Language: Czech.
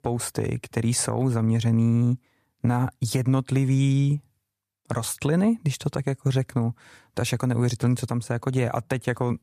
posty, které jsou zaměřené na jednotlivý rostliny, když to tak jako řeknu. To je až jako neuvěřitelné, co tam se jako děje. A teď jako,